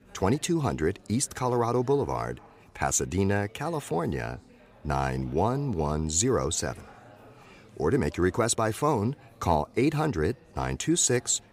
East Colorado Boulevard, Pasadena, California. 91107. Or to make your request by phone, call 800 926